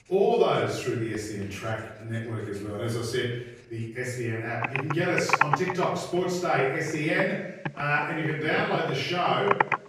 all those through the SEN track network as well. And as I said, the SEN app. You can get us on TikTok Sports Day SEN, uh, and you can download the show